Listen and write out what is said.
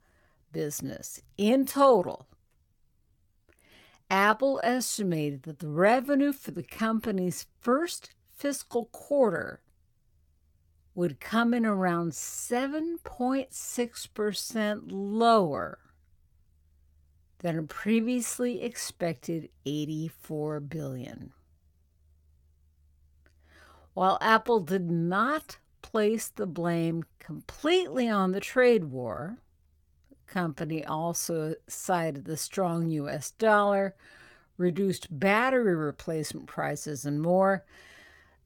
business. In total, Apple estimated that the revenue for the company's first fiscal quarter would come in around 7.6% lower than a previously expected $84 billion. While Apple did not place the blame completely on the trade war, the company also cited the strong US dollar, reduced battery replacement prices, and more,